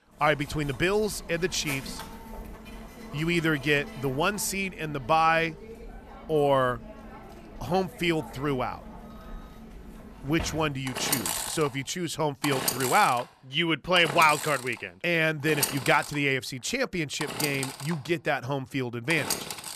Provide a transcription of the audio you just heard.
all right, between the Bills and the Chiefs, you either get the one seed and the bye or home field throughout. Which one do you choose? So, if you choose home field throughout, you would play wild card weekend, and then if you got to the AFC Championship game, you get that home field advantage.